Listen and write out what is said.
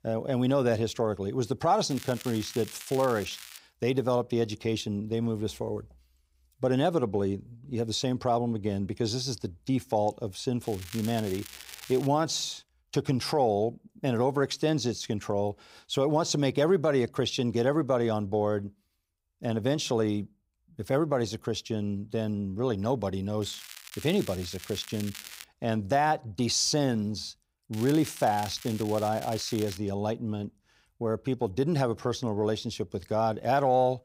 uh, and we know that historically. It was the Protestant countries that flourished. They developed the education, they moved us forward. But inevitably, you have the same problem again because this is the default of sinful humanity. It wants to control and it overextends its control. So it wants to make everybody a Christian, get everybody on board, and eventually, if everybody's a Christian, then really nobody knows if anybody's a Christian. And that descends really fast into what I, I see as the Enlightenment, where people didn't have a personal relationship with God at all.